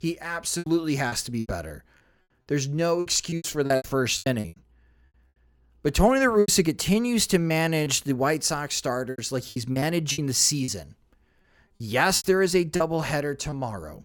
He absolutely has to be better. There's no excuse for that first inning. But Tony La Russa continues to manage the White Sox starters like he's managing the season. Yes, there is a doubleheader tomorrow.